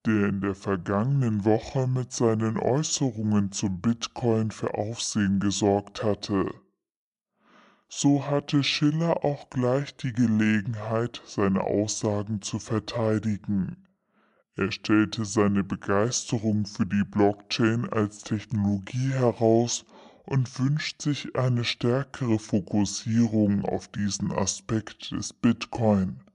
der in der vergangenen Woche mit seinen Äußerungen zum Bitcoin für Aufsehen gesorgt hatte. So hatte Schiller auch gleich die Gelegenheit, seine Aussagen zu verteidigen. Er stellte seine Begeisterung für die Blockchain als Technologie heraus und wünscht sich eine stärkere Fokussierung auf diesen Aspekt des Bitcoin.